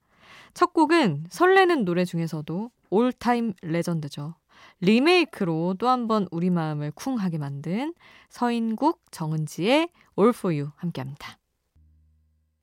첫 곡은 설레는 노래 중에서도 올타임 레전드죠. 리메이크로 또한번 우리 마음을 쿵하게 만든 서인국 정은지의 All for You 함께합니다.